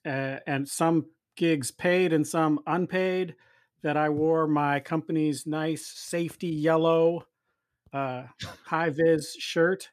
uh, and some gigs paid and some unpaid, that I wore my company's nice safety yellow uh, high vis shirt.